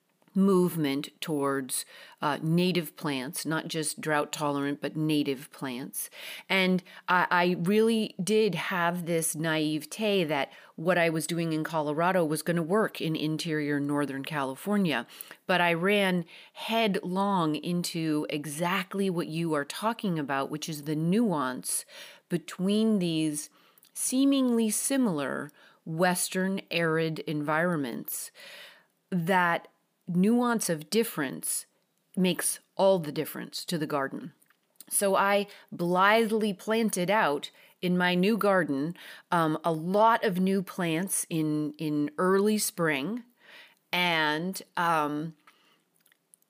Movement towards uh, native plants, not just drought tolerant, but native plants. And I, I really did have this naivete that what I was doing in Colorado was going to work in interior Northern California. But I ran headlong into exactly what you are talking about, which is the nuance between these seemingly similar Western arid environments that. Nuance of difference makes all the difference to the garden. So I blithely planted out in my new garden um, a lot of new plants in in early spring, and um,